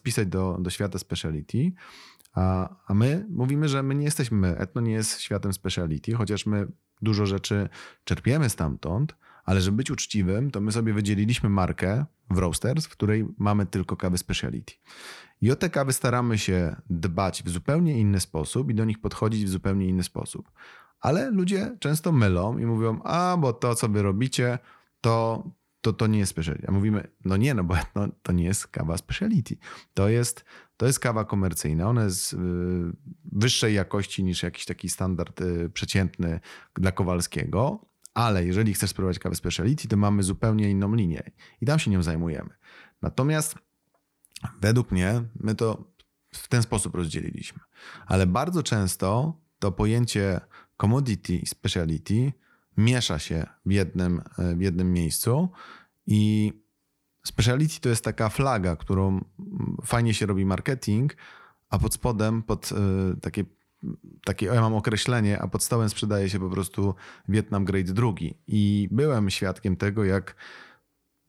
pisać do, do świata speciality. A, a my mówimy, że my nie jesteśmy, etno nie jest światem speciality, chociaż my dużo rzeczy czerpiemy stamtąd, ale żeby być uczciwym, to my sobie wydzieliliśmy markę w Roasters, w której mamy tylko kawy speciality. I o te kawy staramy się dbać w zupełnie inny sposób i do nich podchodzić w zupełnie inny sposób. Ale ludzie często mylą i mówią, a bo to co wy robicie, to to, to nie jest speciality. A mówimy, no nie, no bo no, to nie jest kawa speciality. To jest. To jest kawa komercyjna, ona jest wyższej jakości niż jakiś taki standard przeciętny dla Kowalskiego, ale jeżeli chcesz spróbować kawę speciality, to mamy zupełnie inną linię i tam się nią zajmujemy. Natomiast według mnie my to w ten sposób rozdzieliliśmy, ale bardzo często to pojęcie commodity i speciality miesza się w jednym, w jednym miejscu i. Speciality to jest taka flaga, którą fajnie się robi marketing, a pod spodem, pod takie, takie o ja mam określenie, a pod stołem sprzedaje się po prostu Vietnam Grade II. I byłem świadkiem tego, jak